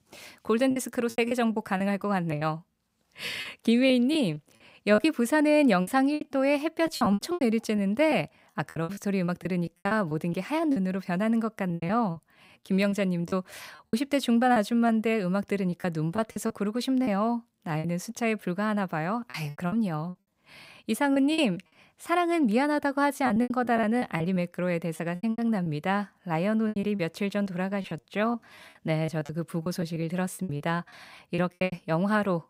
골든 디스크로 세계 정복 가능할 것 같네요. 김혜인 님, 여기 부산은 영상1도에 햇볕이 엄청 내리쬐는데 아까 러브스토리 음악 들으니까 모든 게 하얀 눈으로 변하는 것 같네요. 김명자 님도 50대 중반 아줌마인데 음악 들으니까 눈밭에서 구르고 싶네요. 나이는 수차에 불과하나봐요. 아 그럼요. 이상우님, 사랑은 미안하다고 하지 않는 거다라는 알리메크로의 대사가 생각납니다. 라이언 온일이 며칠 전 돌아가셨죠? 네, 저도 그 부고 소식을 들었습니다. 이렇게 영화로,